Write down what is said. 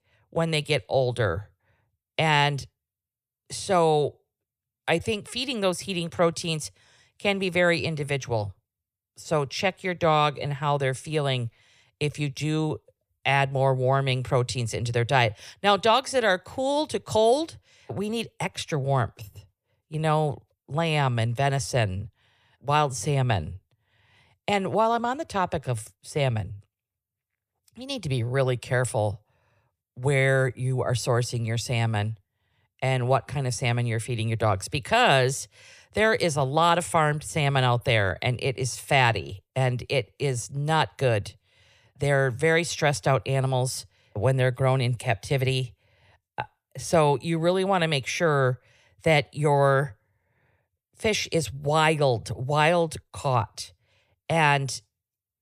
when they get older. And so I think feeding those heating proteins can be very individual. So, check your dog and how they're feeling if you do add more warming proteins into their diet. Now, dogs that are cool to cold, we need extra warmth. You know, lamb and venison, wild salmon. And while I'm on the topic of salmon, you need to be really careful where you are sourcing your salmon and what kind of salmon you're feeding your dogs because there is a lot of farmed salmon out there and it is fatty and it is not good they're very stressed out animals when they're grown in captivity so you really want to make sure that your fish is wild wild caught and